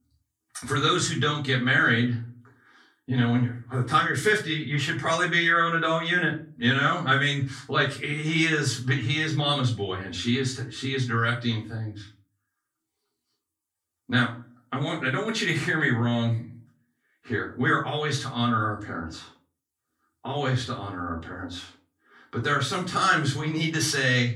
for those who don't get married, you know, when you're by the time you're 50, you should probably be your own adult unit, you know. I mean, like he is he is mama's boy and she is she is directing things. Now, I want I don't want you to hear me wrong here. We are always to honor our parents. Always to honor our parents. But there are some times we need to say